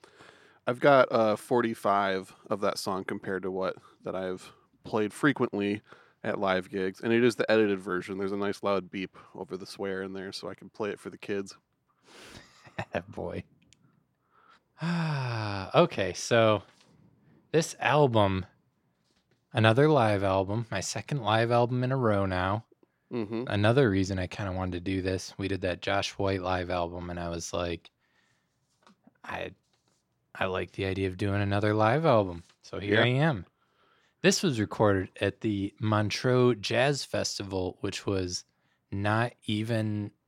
I've got uh, forty-five of that song compared to what that I've played frequently at live gigs, and it is the edited version. There's a nice loud beep over the swear in there, so I can play it for the kids. Boy. Ah, okay. So this album, another live album, my second live album in a row now. Mm-hmm. Another reason I kind of wanted to do this—we did that Josh White live album—and I was like, I, I like the idea of doing another live album. So here yeah. I am. This was recorded at the Montreux Jazz Festival, which was not even